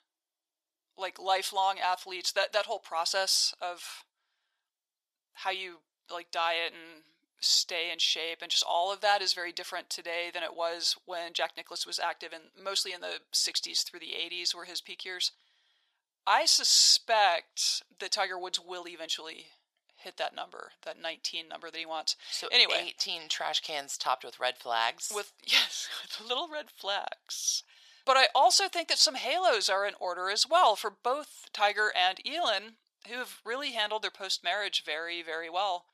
like, lifelong athletes, that, that whole process of how you. Like diet and stay in shape, and just all of that is very different today than it was when Jack Nicholas was active, and mostly in the 60s through the 80s were his peak years. I suspect that Tiger Woods will eventually hit that number, that 19 number that he wants. So, anyway, 18 trash cans topped with red flags. With, yes, with little red flags. But I also think that some halos are in order as well for both Tiger and Elon, who have really handled their post marriage very, very well